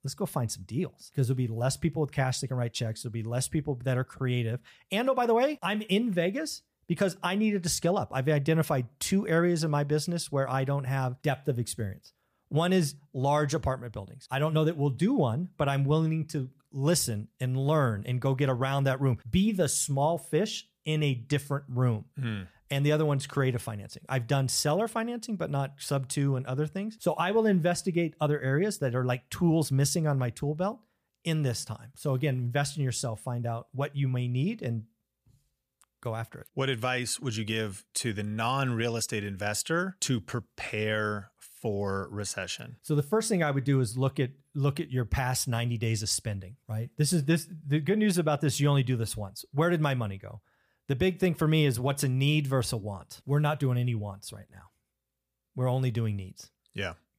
Let's go find some deals because there'll be less people with cash that can write checks. There'll be less people that are creative. And oh, by the way, I'm in Vegas because I needed to skill up. I've identified two areas in my business where I don't have depth of experience. One is large apartment buildings. I don't know that we'll do one, but I'm willing to listen and learn and go get around that room. Be the small fish in a different room. Hmm. And the other one's creative financing. I've done seller financing but not sub2 and other things. So I will investigate other areas that are like tools missing on my tool belt in this time. So again, invest in yourself, find out what you may need and go after it. What advice would you give to the non-real estate investor to prepare for recession? So the first thing I would do is look at look at your past 90 days of spending, right? This is this the good news about this, you only do this once. Where did my money go? the big thing for me is what's a need versus a want we're not doing any wants right now we're only doing needs yeah